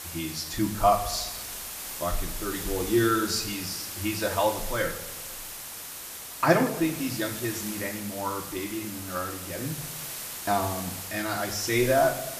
He's he's two cups, fucking thirty goal years. He's he's a hell of a player. I don't think these young kids need any more babying than they're already getting. Um, and I, I say that